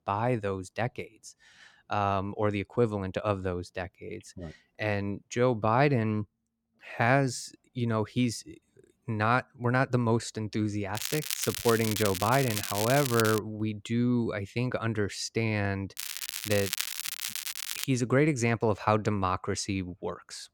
by those decades um, or the equivalent of those decades. Right. And Joe Biden has, you know, he's. Not, we're not the most enthusiastic supporting Joe Biden. However, we do, I think, understand that he's a great example of how democracy works.